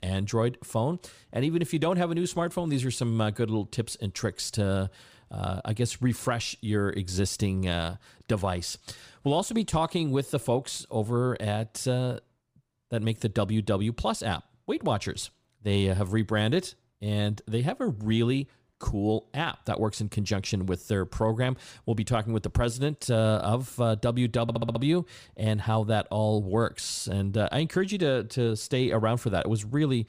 Android phone. And even if you don't have a new smartphone, these are some uh, good little tips and tricks to, uh, I guess, refresh your existing uh, device. We'll also be talking with the folks over at uh, that make the WW Plus app, Weight Watchers. They have rebranded and they have a really cool app that works in conjunction with their program we'll be talking with the president uh, of uh, WW and how that all works and uh, I encourage you to, to stay around for that it was really uh,